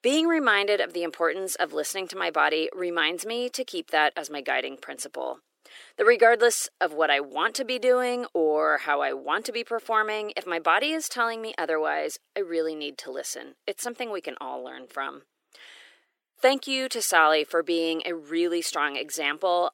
being reminded of the importance of listening to my body reminds me to keep that as my guiding principle. That regardless of what I want to be doing or how I want to be performing, if my body is telling me otherwise, I really need to listen. It's something we can all learn from. Thank you to Sally for being a really strong example